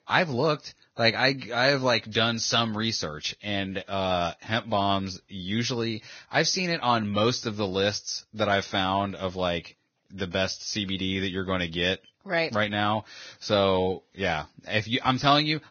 I've looked like i I've like done some research, and uh hemp bombs usually I've seen it on most of the lists that I've found of like the best cbd that you're going to get right right now so yeah if you i'm telling you